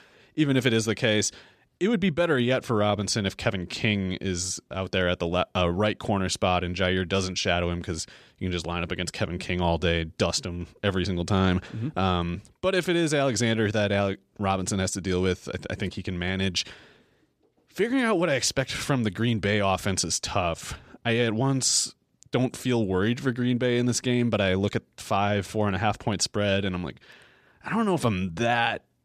even if it is the case it would be better yet for robinson if kevin king is out there at the le- uh, right corner spot and jair doesn't shadow him because you can just line up against kevin king all day dust him every single time mm-hmm. um, but if it is alexander that Ale- robinson has to deal with I, th- I think he can manage figuring out what i expect from the green bay offense is tough i at once don't feel worried for Green Bay in this game, but I look at five, four and a half point spread and I'm like, I don't know if I'm that.